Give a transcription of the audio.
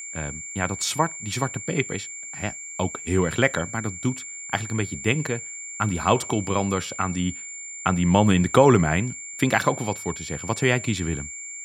um, ja, dat zwart, die zwarte peper is hè, ook heel erg lekker. Maar dat doet eigenlijk een beetje denken aan die houtkoolbranders. Aan die, aan die mannen in de kolenmijn. Vind ik eigenlijk ook wel wat voor te zeggen. Wat zou jij kiezen, Willem?